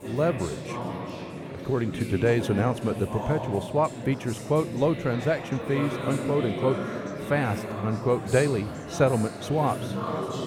leverage according to today's announcement the perpetual swap features quote low transaction fees unquote unquote fast unquote daily settlement swaps